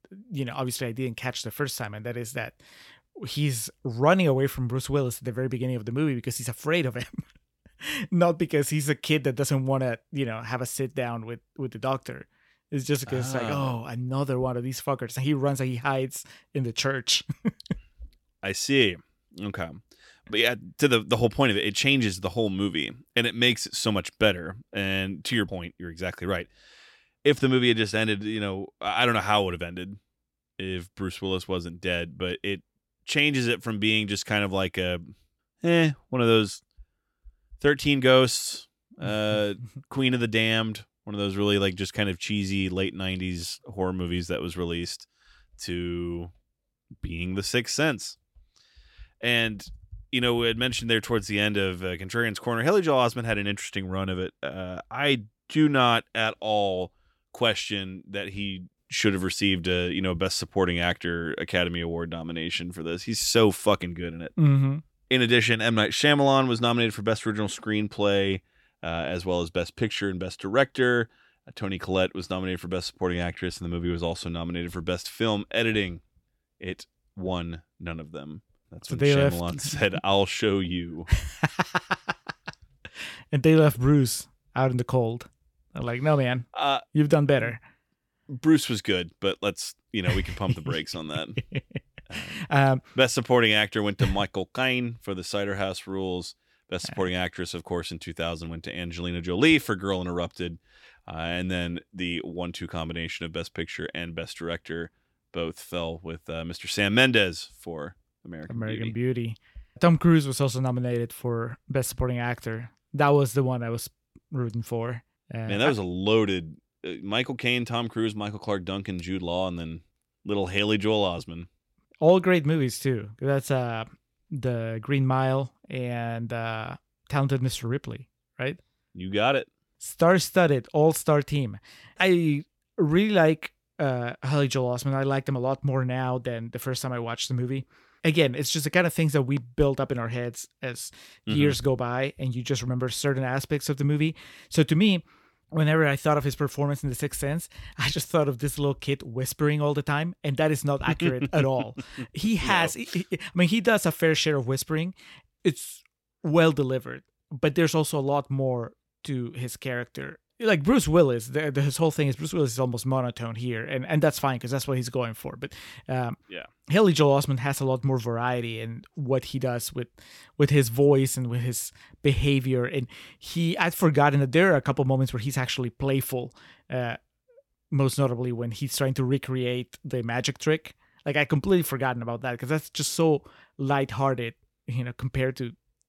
You know, obviously, I didn't catch the first time, and that is that he's running away from Bruce Willis at the very beginning of the movie because he's afraid of him. Not because he's a kid that doesn't want to, you know, have a sit down with with the doctor. It's just because oh. it's like, oh, another one of these fuckers. And he runs and he hides in the church. I see. Okay. But yeah, to the the whole point of it, it changes the whole movie and it makes it so much better. And to your point, you're exactly right. If the movie had just ended, you know, I don't know how it would have ended if Bruce Willis wasn't dead, but it changes it from being just kind of like a eh, one of those 13 Ghosts, uh, mm-hmm. Queen of the Damned, one of those really like just kind of cheesy late 90s horror movies that was released, to being The Sixth Sense. And, you know, we had mentioned there towards the end of uh, Contrarian's Corner, Haley Joel Osmond had an interesting run of it. Uh, I do not at all question that he should have received a, you know, Best Supporting Actor Academy Award nomination for this. He's so fucking good in it. Mm hmm. In addition, M. Night Shyamalan was nominated for Best Original Screenplay, uh, as well as Best Picture and Best Director. Uh, Tony Collette was nominated for Best Supporting Actress, and the movie was also nominated for Best Film Editing. It won none of them. That's what so Shyamalan left- said. I'll show you. and they left Bruce out in the cold. I'm like, no, man, uh, you've done better. Bruce was good, but let's you know we can pump the brakes on that. Um, um, Best supporting actor went to Michael Kane for the Cider House Rules. Best supporting uh, actress, of course, in 2000 went to Angelina Jolie for Girl Interrupted. Uh, and then the one two combination of Best Picture and Best Director both fell with uh, Mr. Sam Mendes for American, American Beauty. Beauty. Tom Cruise was also nominated for Best Supporting Actor. That was the one I was rooting for. And Man, that I- was a loaded. Uh, Michael Kane, Tom Cruise, Michael Clark Duncan, Jude Law, and then little Haley Joel Osment all great movies too. That's uh, the Green Mile and uh, Talented Mr. Ripley, right? You got it. Star-studded all-star team. I really like uh, Holly Joel Osman. I like them a lot more now than the first time I watched the movie. Again, it's just the kind of things that we build up in our heads as mm-hmm. years go by, and you just remember certain aspects of the movie. So to me. Whenever I thought of his performance in The Sixth Sense, I just thought of this little kid whispering all the time, and that is not accurate at all. He has, no. he, he, I mean, he does a fair share of whispering, it's well delivered, but there's also a lot more to his character. Like Bruce Willis, the, the, his whole thing is Bruce Willis is almost monotone here, and and that's fine because that's what he's going for. But um, yeah, Haley Joel Osment has a lot more variety in what he does with with his voice and with his behavior. And he, I'd forgotten that there are a couple of moments where he's actually playful. Uh, most notably, when he's trying to recreate the magic trick, like I completely forgotten about that because that's just so lighthearted, you know, compared to